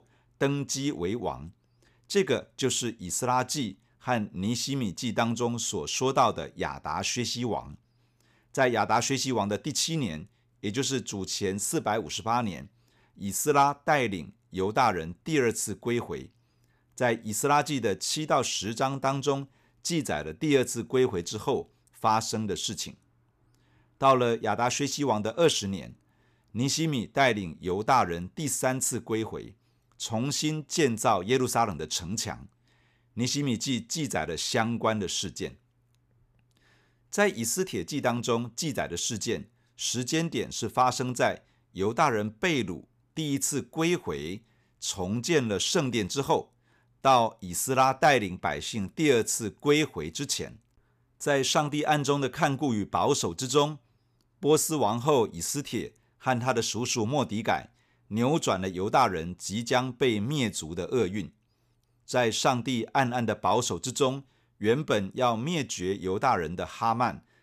登基为王，这个就是以斯拉纪和尼希米纪当中所说到的亚达薛西王。在亚达薛西王的第七年，也就是主前四百五十八年，以斯拉带领犹大人第二次归回。在以斯拉记的七到十章当中，记载了第二次归回之后发生的事情。到了亚达薛西王的二十年，尼希米带领犹大人第三次归回，重新建造耶路撒冷的城墙。尼希米记记载了相关的事件。在以斯帖记当中记载的事件，时间点是发生在犹大人被鲁第一次归回、重建了圣殿之后。到以斯拉带领百姓第二次归回之前，在上帝暗中的看顾与保守之中，波斯王后以斯帖和他的叔叔莫迪改扭转了犹大人即将被灭族的厄运。在上帝暗暗的保守之中，原本要灭绝犹大人的哈曼